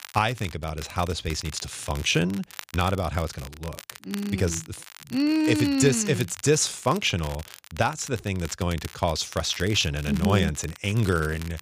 I think about is how the space needs to function, not about how it's going to look mm. because the if, it dis, if it's dysfunctional that's the thing that's going to cause frustration and annoyance mm-hmm. and anger and